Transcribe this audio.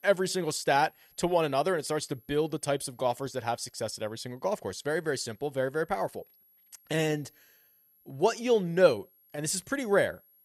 every single stat to one another and it starts to build the types of golfers that have success at every single golf course very very simple very very powerful and what you'll note and this is pretty rare.